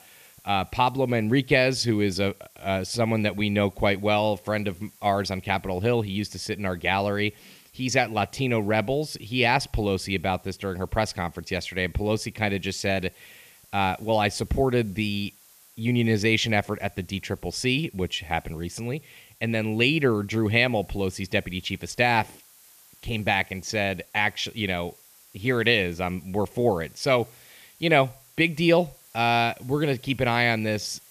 uh, Pablo Manriquez, who is a, uh, someone that we know quite well, friend of ours on Capitol Hill. He used to sit in our gallery. He's at Latino Rebels. He asked Pelosi about this during her press conference yesterday. and Pelosi kind of just said, uh, Well, I supported the unionization effort at the DCCC, which happened recently. And then later, Drew Hamill, Pelosi's deputy chief of staff, came back and said, Actually, you know, here it is. I'm, we're for it. So, you know, big deal. Uh, we're going to keep an eye on this